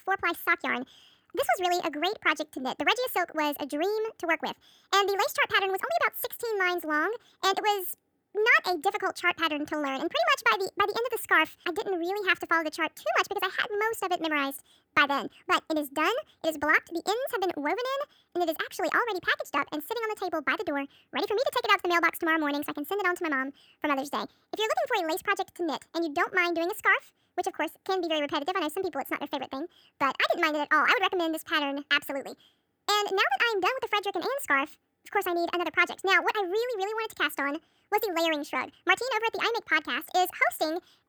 four ply sock yarn. This was really a great project to knit. The Regia silk was a dream to work with, and the lace chart pattern was only about 16 lines long. And it was not a difficult chart pattern to learn. And pretty much by the by the end of the scarf, I didn't really have to follow the chart too much because I had most of it memorized by then. But it is done. It is blocked. the ends have been woven in, and it is actually already packaged up and sitting on the table by the door, ready for me to take it out to the mailbox tomorrow morning so I can send it on to my mom for Mother's Day. If you're looking for a lace project to knit and you don't mind doing a scarf, which of course can be very repetitive, I know some people it's not their favorite thing, but I didn't mind it at all. I would recommend this pattern absolutely. And now that I'm done with the Frederick and Anne scarf, of course I need another project. Now, what I really, really wanted to cast on was the layering shrug. Martine over at the iMake podcast is hosting